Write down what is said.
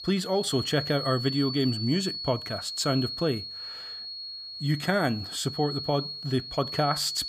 Please also check out our video games music podcast, Sound of Play. You can support the pod the podcasts